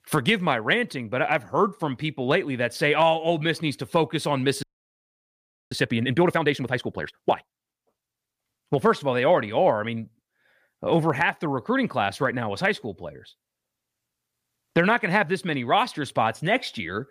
Forgive my ranting, but I've heard from people lately that say, oh, Old Miss needs to focus on Mississippi and, and build a foundation with high school players. Why? Well, first of all, they already are. I mean, over half the recruiting class right now is high school players. They're not going to have this many roster spots next year